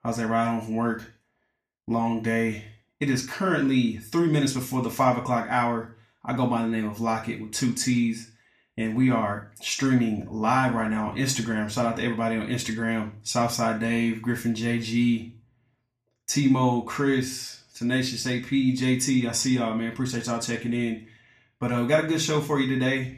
How's that ride home from work? Long day. It is currently three minutes before the five o'clock hour. I go by the name of Lock it with two T's. And we are streaming live right now on Instagram. Shout out to everybody on Instagram: Southside Dave, Griffin JG, Timo, Chris, Tenacious AP, JT. I see y'all, man. Appreciate y'all checking in. But uh, we got a good show for you today.